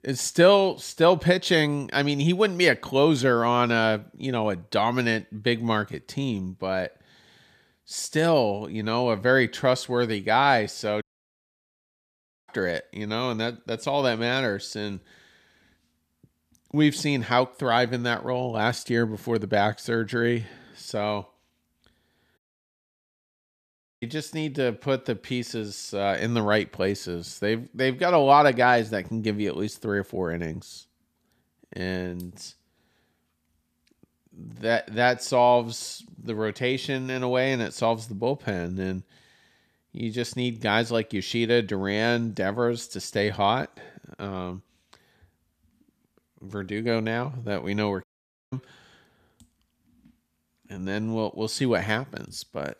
is still still pitching i mean he wouldn't be a closer on a you know a dominant big market team but still you know a very trustworthy guy so after it you know and that that's all that matters and we've seen hauk thrive in that role last year before the back surgery so They just need to put the pieces uh, in the right places. They've. They've got a lot of guys that can give you at least three or four innings, and that that solves the rotation in a way, and it solves the bullpen. And you just need guys like Yoshida, Duran, Devers to stay hot. Um, Verdugo, now that we know we're him and then we'll, we'll see what happens but